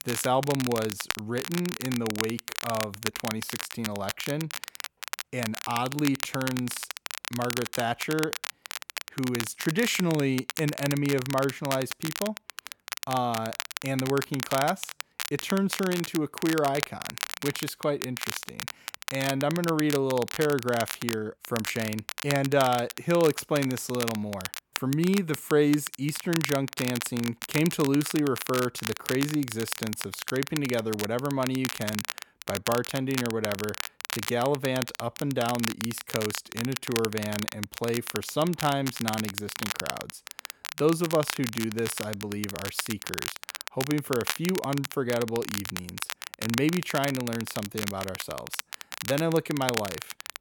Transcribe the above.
this album was written in the wake of the 2016 election and oddly turns margaret thatcher who is traditionally an enemy of marginalized people uh, and the working class it turns her into a queer icon which is quite interesting and i'm going to read a little paragraph here from shane and uh, he'll explain this a little more for me, the phrase Eastern junk dancing came to loosely refer to the crazy existence of scraping together whatever money you can by bartending or whatever to gallivant up and down the East Coast in a tour van and play for sometimes non existent crowds. Those of us who do this, I believe, are seekers, hoping for a few unforgettable evenings and maybe trying to learn something about ourselves. Then I look at my life,